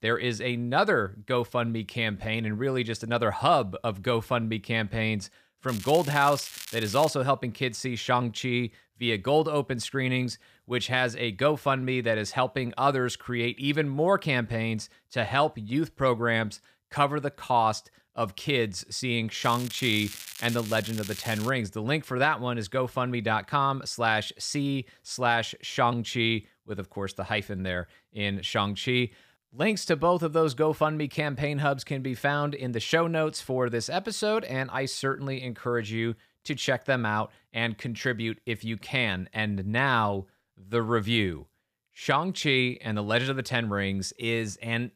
There is another GoFundMe campaign and really just another hub of GoFundMe campaigns from Gold House that is also helping kids see Shang-Chi via Gold Open screenings, which has a GoFundMe that is helping others create even more campaigns to help youth programs cover the cost of kids seeing shang-chi and the legend of the ten rings the link for that one is gofundme.com slash c slash shang-chi with of course the hyphen there in shang-chi links to both of those gofundme campaign hubs can be found in the show notes for this episode and i certainly encourage you to check them out and contribute if you can and now the review shang-chi and the legend of the ten rings is an